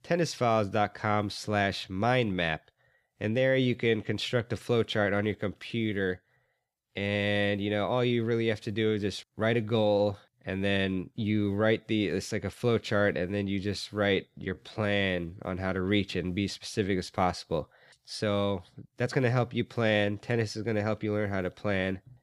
tennisfiles.com slash mindmap and there you can construct a flowchart on your computer and you know all you really have to do is just write a goal and then you write the it's like a flowchart and then you just write your plan on how to reach it and be specific as possible so that's going to help you plan tennis is going to help you learn how to plan